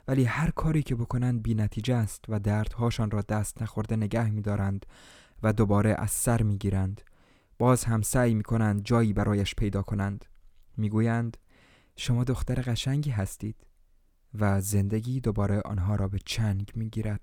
ولی هر کاری که بکنند بی نتیجه است و دردهاشان را دست نخورده نگه می دارند و دوباره از سر می گیرند باز هم سعی می کنند جایی برایش پیدا کنند می گویند شما دختر قشنگی هستید و زندگی دوباره آنها را به چنگ می